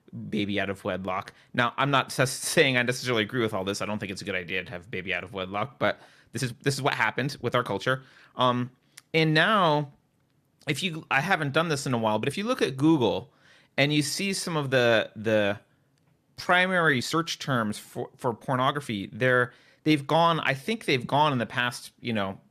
baby out of wedlock now I'm not saying I necessarily agree with all this I don't think it's a good idea to have a baby out of wedlock but this is this is what happened with our culture um, and now, if you, i haven't done this in a while, but if you look at google and you see some of the the primary search terms for, for pornography, they're, they've gone, i think they've gone in the past, you know,